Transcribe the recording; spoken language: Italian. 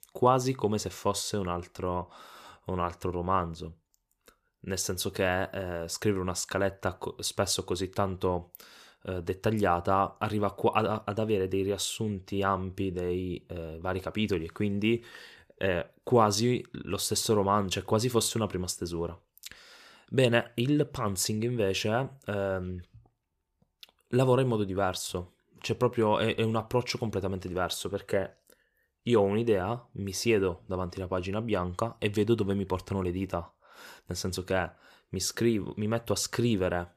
quasi come se fosse un altro, un altro romanzo, nel senso che eh, scrivere una scaletta co- spesso così tanto... Eh, dettagliata, arriva a, a, ad avere dei riassunti ampi dei eh, vari capitoli e quindi eh, quasi lo stesso romanzo, cioè, quasi fosse una prima stesura. Bene, il pantsing invece ehm, lavora in modo diverso, C'è proprio è, è un approccio completamente diverso perché io ho un'idea, mi siedo davanti alla pagina bianca e vedo dove mi portano le dita, nel senso che mi, scrivo, mi metto a scrivere